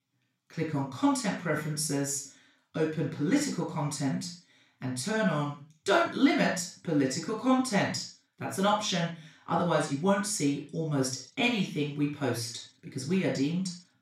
Click on content preferences, open political content, and turn on don't limit political content. That's an option. Otherwise, you won't see almost anything we post because we are deemed